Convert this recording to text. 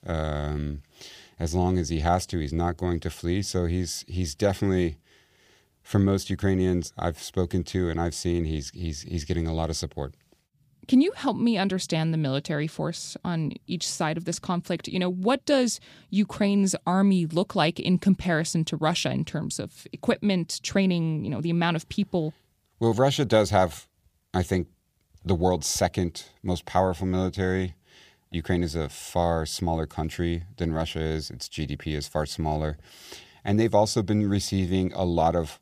um, as long as he has to. He's not going to flee. So he's, he's definitely, for most Ukrainians I've spoken to and I've seen, he's, he's, he's getting a lot of support. Can you help me understand the military force on each side of this conflict? You know, what does Ukraine's army look like in comparison to Russia in terms of equipment, training, you know, the amount of people? Well, Russia does have, I think the world's second most powerful military. Ukraine is a far smaller country than Russia is. Its GDP is far smaller. And they've also been receiving a lot of